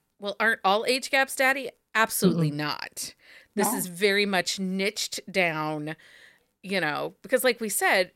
Well, aren't all age gaps daddy? Absolutely mm-hmm. not. This yeah. is very much niched down, you know, because like we said,